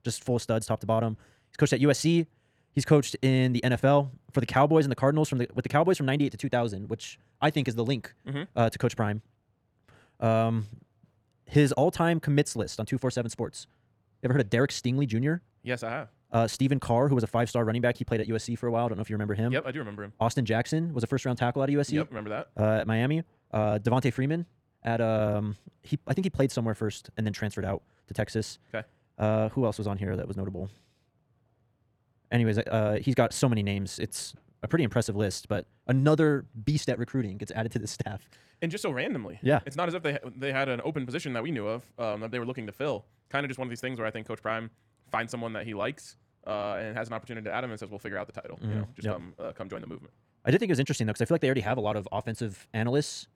just full of studs top to bottom. He's coached at USC. He's coached in the NFL for the Cowboys and the Cardinals from the with the Cowboys from ninety eight to two thousand, which. I think, is the link mm-hmm. uh, to Coach Prime. Um, His all-time commits list on 247 Sports. You ever heard of Derek Stingley Jr.? Yes, I have. Uh, Stephen Carr, who was a five-star running back. He played at USC for a while. I don't know if you remember him. Yep, I do remember him. Austin Jackson was a first-round tackle out of USC. Yep, remember that. Uh, at Miami. Uh, Devontae Freeman at... Um, he, I think he played somewhere first, and then transferred out to Texas. Okay. Uh, who else was on here that was notable? Anyways, uh, he's got so many names; it's a pretty impressive list. But another beast at recruiting gets added to the staff. And just so randomly. Yeah. It's not as if they ha- they had an open position that we knew of um, that they were looking to fill. Kind of just one of these things where I think Coach Prime find someone that he likes uh, and has an opportunity to add him and says we'll figure out the title mm-hmm. you know just yep. come uh, come join the movement i did think it was interesting though because i feel like they already have a lot of offensive analysts